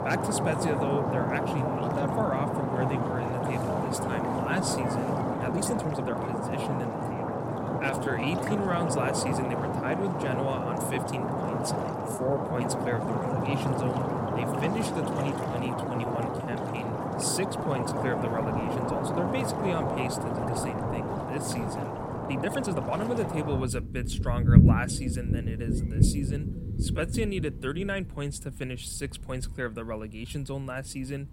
Back to Spezia though, they're actually not that far off from where they were in the table this time last season, at least in terms of their position in the table. After 18 rounds last season, they were tied with Genoa on 15 points, 4 points clear of the relegation zone. They finished the 2020 21 campaign 6 points clear of the relegation zone, so they're basically on pace to do the same thing this season. The difference is the bottom of the table was a bit stronger last season than it is this season. Spezia needed 39 points to finish 6 points clear of the relegation zone last season.